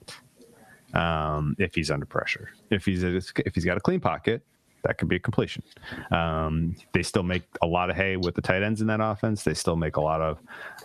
Um, if he's under pressure, if he's a, if he's got a clean pocket, that could be a completion. Um, they still make a lot of hay with the tight ends in that offense. They still make a lot of uh,